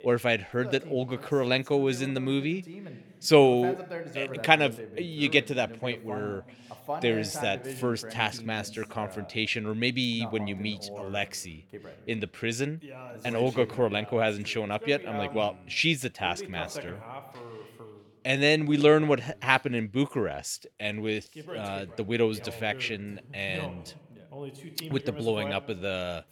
or if i'd heard that olga Kurilenko was in the movie so kind of you get to that point where there's that first taskmaster confrontation, or maybe when you meet Alexei in the prison, and Olga Korolenko hasn't shown up yet. I'm like, well, mm-hmm. she's the taskmaster. And then we learn what happened in Bucharest, and with uh, the widow's defection, and with the blowing up of the